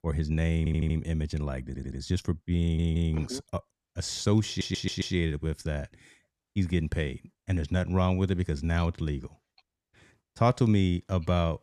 or his name, image, and likeness just for being mm-hmm. associated with that. He's getting paid, and there's nothing wrong with it because now it's legal. Talk to me about